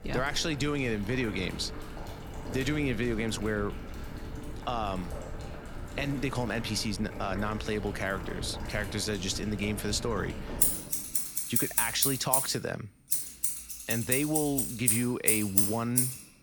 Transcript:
yeah. they're actually doing it in video games they're doing it in video games where um and they call them npcs uh, non-playable characters characters that are just in the game for the story you could actually talk to them and they will give you a one